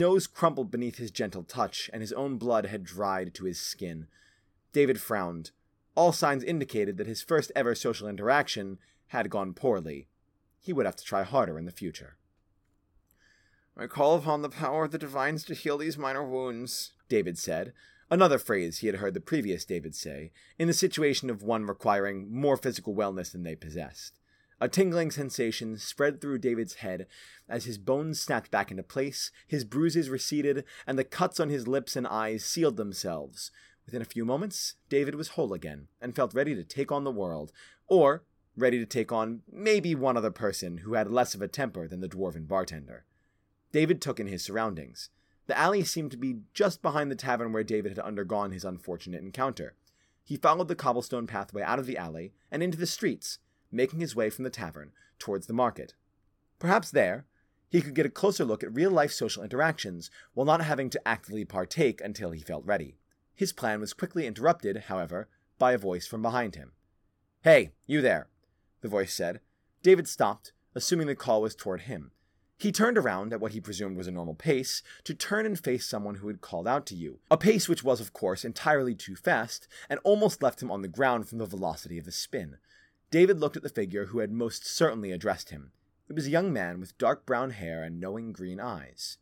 crumpled beneath his gentle touch, and his own blood had dried to his skin. David frowned. All signs indicated that his first ever social interaction had gone poorly. He would have to try harder in the future. I call upon the power of the divines to heal these minor wounds, David said. Another phrase he had heard the previous David say, in the situation of one requiring more physical wellness than they possessed. A tingling sensation spread through David's head as his bones snapped back into place, his bruises receded, and the cuts on his lips and eyes sealed themselves. Within a few moments, David was whole again and felt ready to take on the world, or ready to take on maybe one other person who had less of a temper than the dwarven bartender. David took in his surroundings. The alley seemed to be just behind the tavern where David had undergone his unfortunate encounter. He followed the cobblestone pathway out of the alley and into the streets, making his way from the tavern towards the market. Perhaps there he could get a closer look at real life social interactions while not having to actively partake until he felt ready. His plan was quickly interrupted, however, by a voice from behind him. Hey, you there? The voice said. David stopped, assuming the call was toward him. He turned around at what he presumed was a normal pace to turn and face someone who had called out to you. A pace which was, of course, entirely too fast and almost left him on the ground from the velocity of the spin. David looked at the figure who had most certainly addressed him. It was a young man with dark brown hair and knowing green eyes.